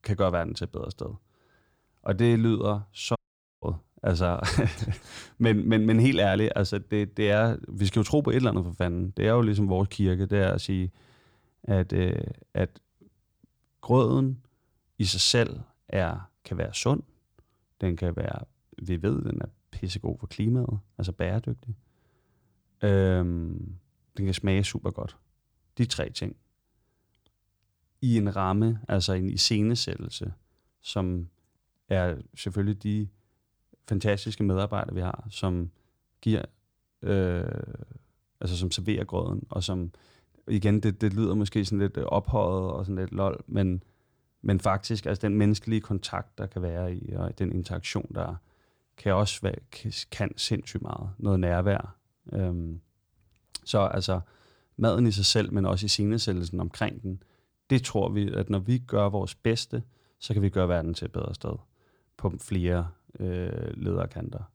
kan gøre verden til et bedre sted og det lyder så Altså, men, men, men, helt ærligt, altså det, det er, vi skal jo tro på et eller andet for fanden. Det er jo ligesom vores kirke, det er at sige, at, at grøden i sig selv er, kan være sund. Den kan være, vi ved, den er pissegod for klimaet, altså bæredygtig. Øhm, den kan smage super godt. De tre ting. I en ramme, altså en iscenesættelse, som er selvfølgelig de fantastiske medarbejdere, vi har, som giver, øh, altså som serverer grøden, og som, igen, det, det, lyder måske sådan lidt ophøjet og sådan lidt lol, men, men, faktisk, altså den menneskelige kontakt, der kan være i, og den interaktion, der kan også være, kan, kan sindssygt meget, noget nærvær. Øh, så altså, maden i sig selv, men også i scenesættelsen omkring den, det tror vi, at når vi gør vores bedste, så kan vi gøre verden til et bedre sted på flere øh, lederkanter.